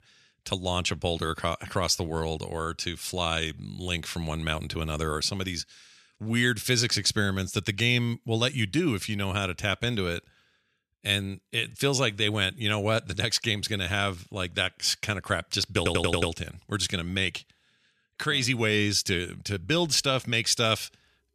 to launch a boulder ac- across the world, or to fly Link from one mountain to another, or some of these weird physics experiments that the game will let you do if you know how to tap into it. And it feels like they went. You know what? The next game's going to have like that kind of crap just built in. We're just going to make crazy ways to to build stuff, make stuff,